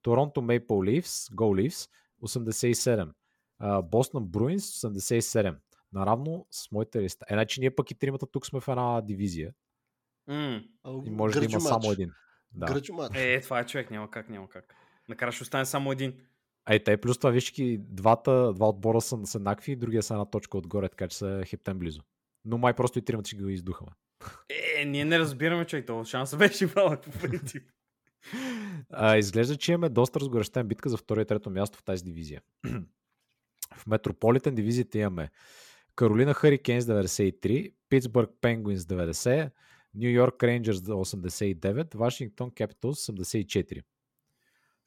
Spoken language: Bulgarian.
Торонто Мейпл Ливс, Гоу 87. Босна Бруинс 87. Наравно с моите листа. Е, значи ние пък и тримата тук сме в една дивизия. Mm. И може да има мач. само един. Да. Е, е, това е човек. Няма как, няма как. Накрая ще остане само един. Ай, е, те плюс това, вижки двата два отбора са еднакви и другия са една точка отгоре, така че са хиптен близо. Но май просто и тримата ще го издухаме. Е, ние не разбираме, човече, този шанс малък. по принцип. Изглежда, че имаме доста разгорещен битка за второ и трето място в тази дивизия. В Метрополитен дивизията имаме Каролина Харикенс 93, Питсбърг Пенгуинс 90, Нью Йорк Рейнджерс 89, Вашингтон Капиталс